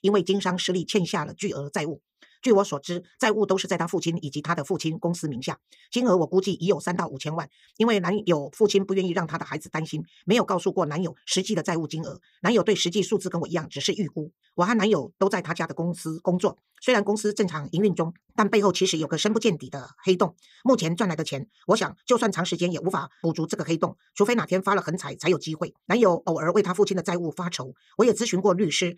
因为经商失利欠下了巨额债务。据我所知，债务都是在他父亲以及他的父亲公司名下，金额我估计已有三到五千万。因为男友父亲不愿意让他的孩子担心，没有告诉过男友实际的债务金额。男友对实际数字跟我一样，只是预估。我和男友都在他家的公司工作，虽然公司正常营运中，但背后其实有个深不见底的黑洞。目前赚来的钱，我想就算长时间也无法补足这个黑洞，除非哪天发了横财才有机会。男友偶尔为他父亲的债务发愁，我也咨询过律师